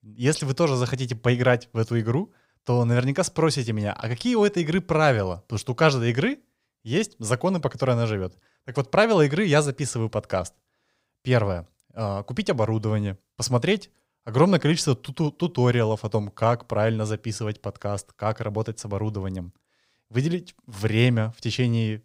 Если вы тоже захотите поиграть в эту игру, то наверняка спросите меня, а какие у этой игры правила? Потому что у каждой игры есть законы, по которым она живет. Так вот, правила игры, я записываю подкаст. Первое. Купить оборудование, посмотреть огромное количество туториалов о том, как правильно записывать подкаст, как работать с оборудованием, выделить время в течение